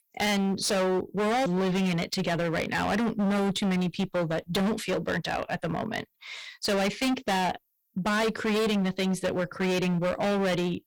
And so we're all living in it together right now. I don't know too many people that don't feel burnt out at the moment. So I think that by creating the things that we're creating, we're already